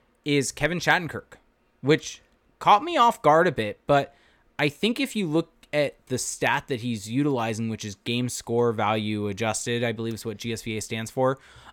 is kevin shattenkirk which caught me off guard a bit but i think if you look at the stat that he's utilizing which is game score value adjusted i believe is what gsva stands for